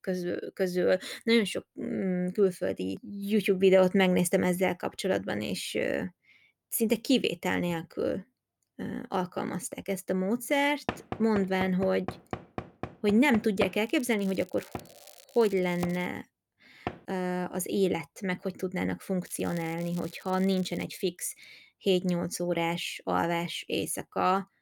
közül, közül nagyon sok külföldi YouTube videót megnéztem ezzel kapcsolatban, és szinte kivétel nélkül alkalmazták ezt a módszert, mondván, hogy hogy nem tudják elképzelni, hogy akkor hogy lenne az élet, meg hogy tudnának funkcionálni, hogyha nincsen egy fix 7-8 órás alvás éjszaka,